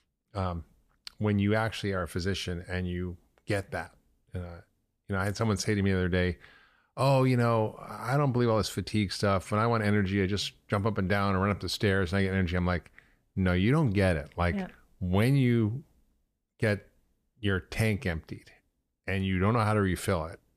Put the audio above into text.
um, when you actually are a physician and you get that uh, you know i had someone say to me the other day oh you know i don't believe all this fatigue stuff when i want energy i just jump up and down and run up the stairs and i get energy i'm like no you don't get it like yeah. when you get your tank emptied, and you don't know how to refill it.